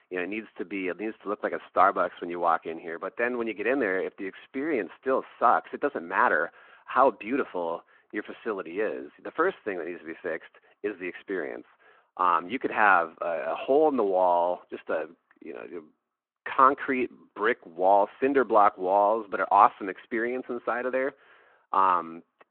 You know, it needs to be it needs to look like a Starbucks when you walk in here. But then when you get in there, if the experience still sucks, it doesn't matter how beautiful your facility is. The first thing that needs to be fixed is the experience. Um, you could have a, a hole in the wall, just a you know concrete brick wall cinder block walls, but an awesome experience inside of there um